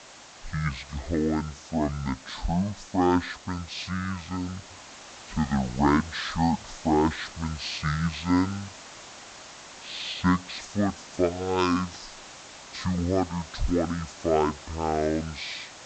He's going from the true freshman season to the redshirt freshman season. Six foot five, 225 pounds,